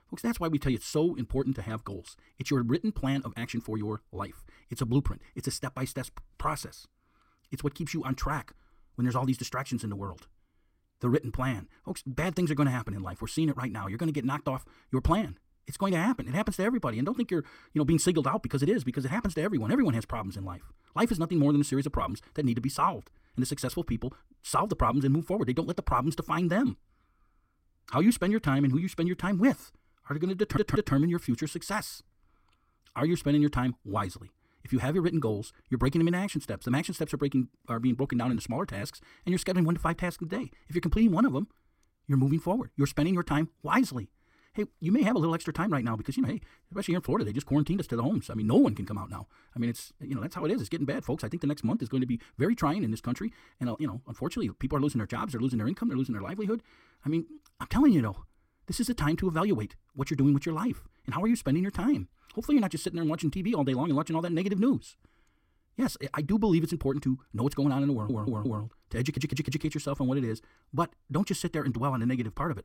Folks, that's why we tell you it's so important to have goals. It's your written plan of action for your life, it's a blueprint, it's a step by step process. It's what keeps you on track when there's all these distractions in the world. The written plan. Folks, bad things are going to happen in life. We're seeing it right now. You're going to get knocked off your plan. It's going to happen. It happens to everybody and don't think you're, you know, being singled out because it is because it happens to everyone. Everyone has problems in life. Life is nothing more than a series of problems that need to be solved. And the successful people solve the problems and move forward. They don't let the problems define them. How you spend your time and who you spend your time with are going to determine your future success. Are you spending your time wisely? if you have your written goals you're breaking them into action steps the action steps are breaking are being broken down into smaller tasks and you're scheduling one to five tasks a day if you're completing one of them you're moving forward you're spending your time wisely hey you may have a little extra time right now because you know hey especially here in florida they just quarantined us to the homes i mean no one can come out now I mean, it's you know that's how it is. It's getting bad, folks. I think the next month is going to be very trying in this country, and I'll, you know, unfortunately, people are losing their jobs, they're losing their income, they're losing their livelihood. I mean, I'm telling you though, this is the time to evaluate what you're doing with your life and how are you spending your time. Hopefully, you're not just sitting there and watching TV all day long and watching all that negative news. Yes, I do believe it's important to know what's going on in the world. To educate yourself on what it is, but don't just sit there and dwell on the negative part of it.